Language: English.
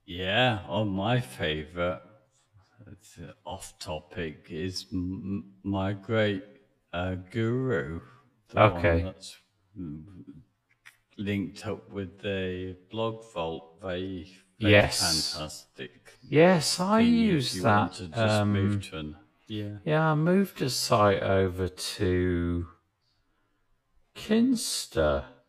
Yeah. Oh, well, my favorite off topic is Migrate uh, Guru. The okay. One that's... Linked up with the blog vault. They yes. fantastic. Yes, I things. use you that. To just um, move to an, yeah. yeah, I moved a site over to Kinster